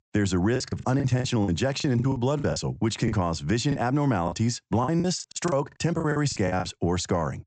There's a risk of unintentional injection into a blood vessel, which can cause vision abnormalities, blindness, stroke, temporary scabs or scarring.